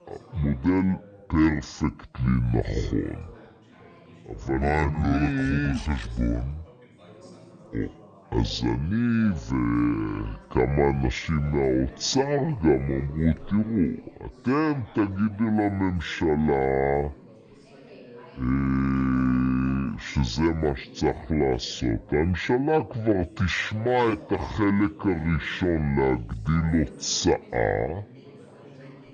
מודל פרפקטלי נכון. מה הם לא לקחו בחשבון? או, אז אני וכמה אנשים מהאוצר גם אמרו, תראו, אתם תגידו לממשלה, שזה מה שצריך לעשות. הממשלה כבר תשמע את החלק הראשון להגדיל הוצאה,